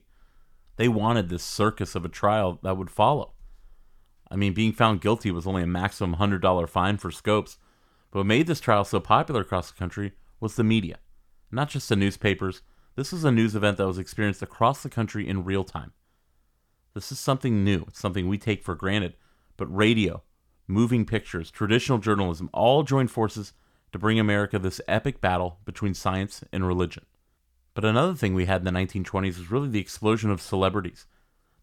They wanted this circus of a trial that would follow. I mean, being found guilty was only a maximum $100 fine for Scopes, but what made this trial so popular across the country was the media, not just the newspapers. This was a news event that was experienced across the country in real time. This is something new, It's something we take for granted. But radio, moving pictures, traditional journalism all joined forces to bring America this epic battle between science and religion. But another thing we had in the 1920s was really the explosion of celebrities.